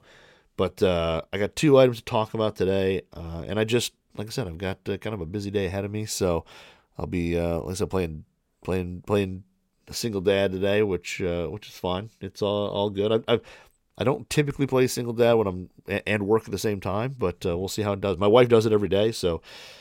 But uh, I got two items to talk about today, uh, and I just like I said, I've got uh, kind of a busy day ahead of me. So I'll be uh, like I said, playing, playing, playing single dad today, which uh, which is fine. It's all, all good. I, I I don't typically play single dad when I'm and work at the same time, but uh, we'll see how it does. My wife does it every day, so.